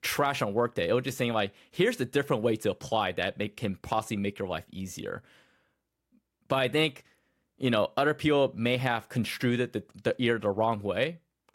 trash on workday it was just saying like here's a different way to apply that make, can possibly make your life easier but i think you know other people may have construed it the ear the, the wrong way